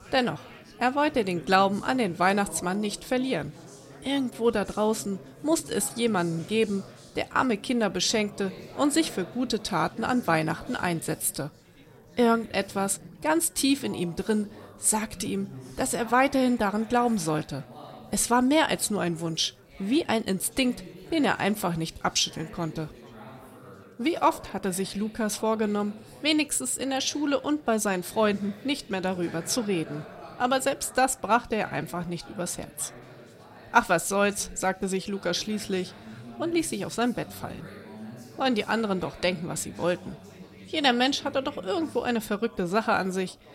Dennoch, er wollte den Glauben an den Weihnachtsmann nicht verlieren, Irgendwo da draußen musste es jemanden geben, der arme Kinder beschenkte und sich für gute Taten an Weihnachten einsetzte. Irgendetwas, ganz tief in ihm drin, sagte ihm, dass er weiterhin daran glauben sollte. Es war mehr als nur ein Wunsch, wie ein Instinkt, den er einfach nicht abschütteln konnte. Wie oft hatte sich Lukas vorgenommen, wenigstens in der Schule und bei seinen Freunden nicht mehr darüber zu reden. Aber selbst das brachte er einfach nicht übers Herz. Ach, was soll's, sagte sich Lukas schließlich und ließ sich auf sein Bett fallen. Sollen die anderen doch denken, was sie wollten. Jeder Mensch hatte doch irgendwo eine verrückte Sache an sich.